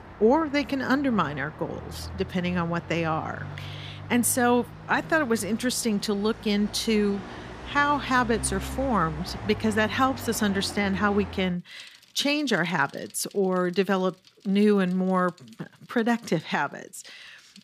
or they can undermine our goals depending on what they are and so i thought it was interesting to look into how habits are formed because that helps us understand how we can Change our habits or develop new and more productive habits.